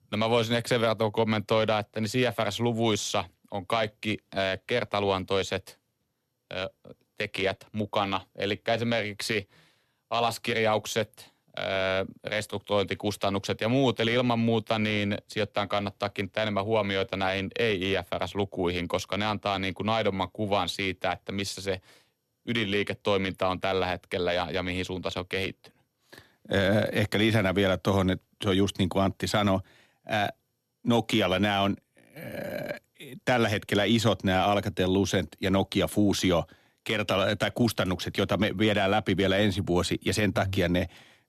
No mä voisin ehkä kommentoida, että niissä IFRS-luvuissa on kaikki äh, kertaluontoiset äh, tekijät mukana. Eli esimerkiksi alaskirjaukset, restrukturointikustannukset ja muut. Eli ilman muuta niin sijoittajan kannattaakin enemmän huomioita näihin ei-IFRS-lukuihin, koska ne antaa niin kuin aidomman kuvan siitä, että missä se ydinliiketoiminta on tällä hetkellä ja, ja, mihin suuntaan se on kehittynyt. Ehkä lisänä vielä tuohon, että se on just niin kuin Antti sanoi, Nokialla nämä on tällä hetkellä isot nämä Alcatel, Lucent ja Nokia fuusio tai kustannukset, joita me viedään läpi vielä ensi vuosi, ja sen takia ne